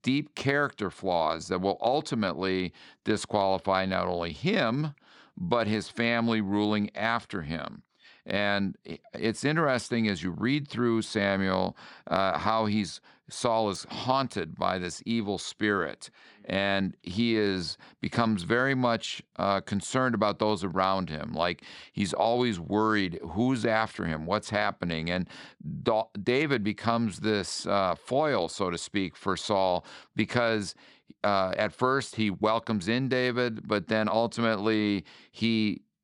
deep character flaws that will ultimately disqualify not only him, but his family ruling after him and it's interesting as you read through samuel uh, how he's saul is haunted by this evil spirit and he is becomes very much uh, concerned about those around him like he's always worried who's after him what's happening and david becomes this uh, foil so to speak for saul because uh, at first he welcomes in david but then ultimately he